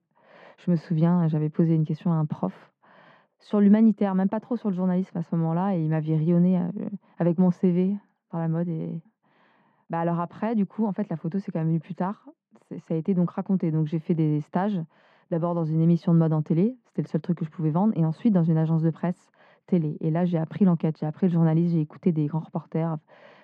Je me souviens, j'avais posé une question à un prof sur l'humanitaire, même pas trop sur le journalisme à ce moment-là. Et il m'avait rayonné avec mon CV par la mode. Et... Bah alors après, du coup, en fait, la photo, c'est quand même eu plus tard. Ça a été donc raconté. Donc j'ai fait des stages, d'abord dans une émission de mode en télé, c'était le seul truc que je pouvais vendre, et ensuite dans une agence de presse télé. Et là j'ai appris l'enquête, j'ai appris le journalisme, j'ai écouté des grands reporters